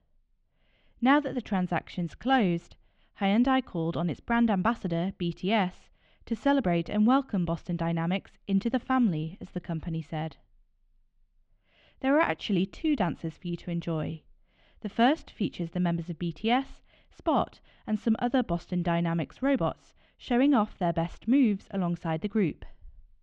Now that the transaction's closed, Hyundai called on its brand ambassador, BTS, to celebrate and welcome Boston Dynamics into the family, as the company said. There are actually two dances for you to enjoy. The first features the members of BTS, Spot, and some other Boston Dynamics robots showing off their best moves alongside the group.